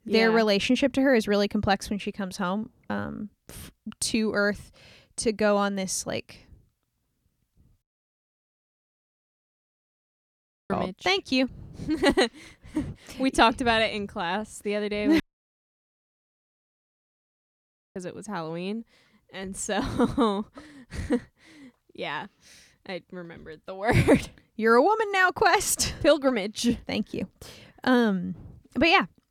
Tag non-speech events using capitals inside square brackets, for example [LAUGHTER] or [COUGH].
their yeah. relationship to her is really complex when she comes home um, f- to Earth to go on this like Pilgrimage. it's called. Thank you. [LAUGHS] we [LAUGHS] talked about it in class the other day when because it was Halloween, and so. [LAUGHS] Yeah. I remembered the word. [LAUGHS] you're a woman now, Quest. Pilgrimage. [LAUGHS] Thank you. Um but yeah.